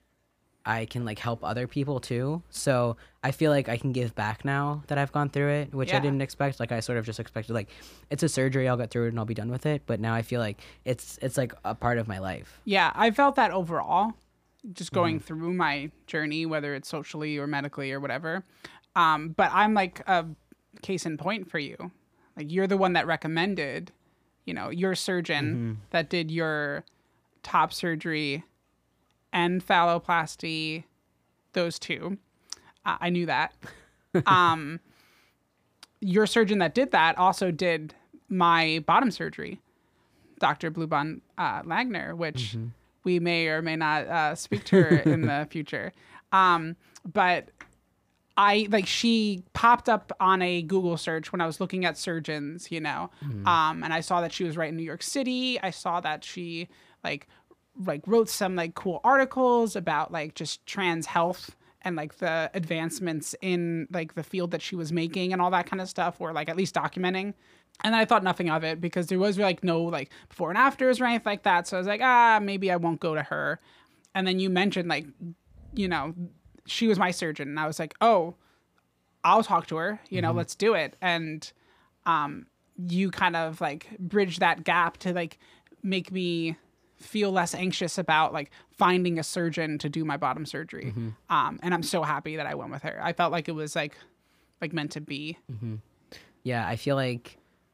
I can like help other people too, so I feel like I can give back now that I've gone through it, which yeah. I didn't expect, like I sort of just expected like it's a surgery, I'll get through it, and I'll be done with it. but now I feel like it's it's like a part of my life. Yeah, I felt that overall, just going mm. through my journey, whether it's socially or medically or whatever. Um, but I'm like a case in point for you. like you're the one that recommended you know your surgeon mm-hmm. that did your top surgery. And phalloplasty, those two. Uh, I knew that. um, your surgeon that did that also did my bottom surgery, Doctor Bluebon uh, Lagner, which mm-hmm. we may or may not uh, speak to her in the future. Um, but I like she popped up on a Google search when I was looking at surgeons, you know, mm-hmm. um, and I saw that she was right in New York City. I saw that she like. Like wrote some like cool articles about like just trans health and like the advancements in like the field that she was making and all that kind of stuff or like at least documenting, and then I thought nothing of it because there was like no like before and afters or anything like that. So I was like, ah, maybe I won't go to her. And then you mentioned like, you know, she was my surgeon, and I was like, oh, I'll talk to her. You mm-hmm. know, let's do it. And um you kind of like bridged that gap to like make me feel less anxious about like finding a surgeon to do my bottom surgery mm-hmm. um, and I'm so happy that I went with her I felt like it was like like meant to be mm-hmm. yeah I feel like